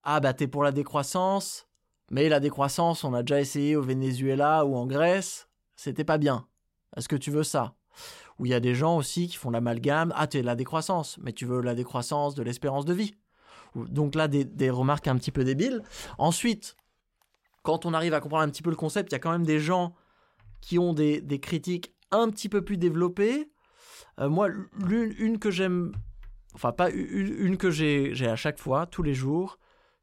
ah bah t'es pour la décroissance, mais la décroissance on a déjà essayé au Venezuela ou en Grèce, c'était pas bien. Est-ce que tu veux ça Ou il y a des gens aussi qui font l'amalgame, Ah t'es de la décroissance, mais tu veux la décroissance de l'espérance de vie. Donc là, des, des remarques un petit peu débiles. Ensuite, quand on arrive à comprendre un petit peu le concept, il y a quand même des gens qui ont des, des critiques un petit peu plus développées. Euh, moi, l'une, une que j'aime, enfin pas une, une que j'ai, j'ai à chaque fois, tous les jours.